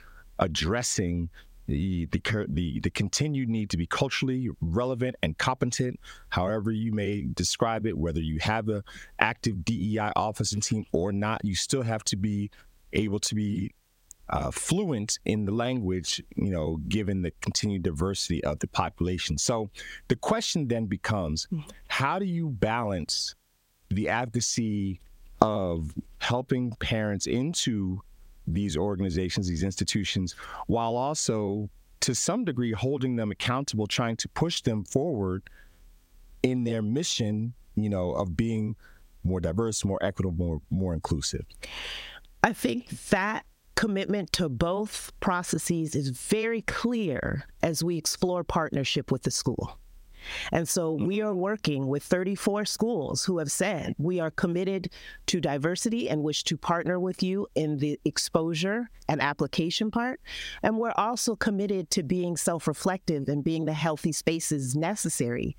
addressing the the the continued need to be culturally relevant and competent, however you may describe it, whether you have a active dei office and team or not, you still have to be able to be uh, fluent in the language, you know, given the continued diversity of the population. So the question then becomes, how do you balance the advocacy of helping parents into these organizations, these institutions? while also to some degree holding them accountable trying to push them forward in their mission you know of being more diverse more equitable more more inclusive i think that commitment to both processes is very clear as we explore partnership with the school and so mm-hmm. we are working with 34 schools who have said we are committed to diversity and wish to partner with you in the exposure and application part and we're also committed to being self reflective and being the healthy spaces necessary